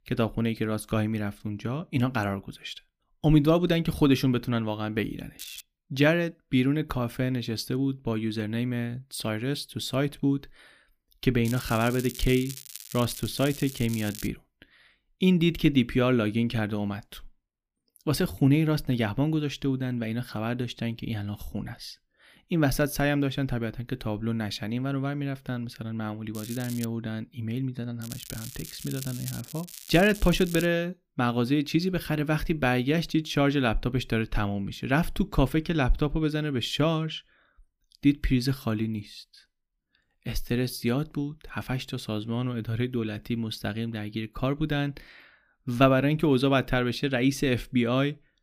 کتابخونه که راست گاهی میرفت اونجا اینا قرار گذاشته امیدوار بودن که خودشون بتونن واقعا بگیرنش جرد بیرون کافه نشسته بود با یوزرنیم سایرس تو سایت بود که به اینا خبر بده کی راست تو سایت کی میاد بیرون این دید که دی آر لاگین کرده اومد تو. واسه خونه ای راست نگهبان گذاشته بودن و اینا خبر داشتن که این الان خونه است این وسط سعی هم داشتن طبیعتا که تابلو نشنیم و رو بر میرفتن مثلا معمولی بازی در می آوردن. ایمیل می دادن. همش به هم تکس می دادن و این حرفا جرت پا شد بره مغازه چیزی بخره وقتی برگشت دید شارژ لپتاپش داره تمام میشه رفت تو کافه که لپتاپو بزنه به شارژ دید پریز خالی نیست استرس زیاد بود هفش تا سازمان و اداره دولتی مستقیم درگیر کار بودند و برای اینکه اوضاع بدتر بشه رئیس FBI